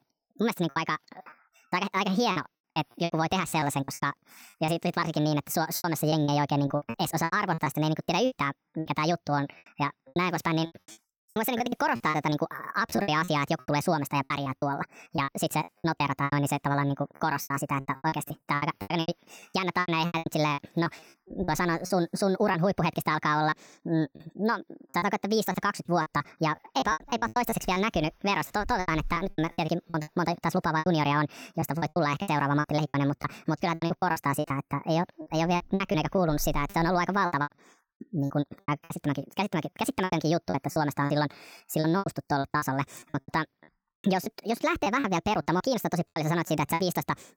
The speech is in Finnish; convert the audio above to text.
Mun niin kuin aika, se on aika, aika hieno, että joku voi tehdä sellaisen, koska, ja sitten varsinkin niin, että Suomessa jengi ei oikein niin kuin edes osaa arvostaa sitä, ne ei niin kuin tiedä yhtään, mikä tämä juttu on, ja näin voispäin, niin mun se niin jotenkin korostaa tätä niin kuin absurdia asiaa, että joku tulee Suomesta ja pärjää tuolla, ja sitten se tai noin, niin se tavallaan niin kuin korostaa sitä, että oikeasti tämä on aika, on aika niin kuin jännä tarina, eihän näitä nyt silleen, no tuon sun, sun uran huippuhetkistä alkaa olla, no sanotaanko, että 15-20 vuotta ja Eipä ole toistaiseksi vielä näkynyt verosta. Toivotaan, että nyt on tietenkin monta, monta taas lupaavaa junioria on, joista voi tulla ehkä seuraava Matti Lehikoinen, mutta, mutta kyllähän tämä niin korostaa sitä, että ei ole, ei ole vielä näkynyt eikä kuulunut sitä, että se on ollut aika valtava niin kuin tämä käsittämätönkin, käsittämätönkin juttu, että Suomesta on silloin, silloin noustu tuolle tasolle, mutta jos nyt jos lähtee vähän vielä peruttamo mua kiinnostaa tosi paljon, sä sanoit siitä, että sä